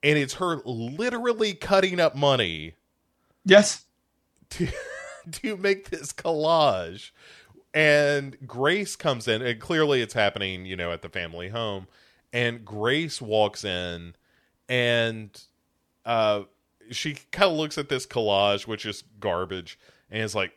and it's her literally cutting up money. Yes. To to make this collage, and Grace comes in, and clearly it's happening, you know, at the family home. And Grace walks in and uh, she kinda looks at this collage, which is garbage, and is like,